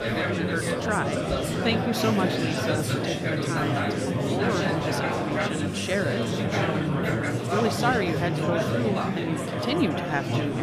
what can it hurt to try? Thank you so much, Lisa, for taking the time to come forward with this information and share it. And I'm really sorry you had to go through and you continue to have to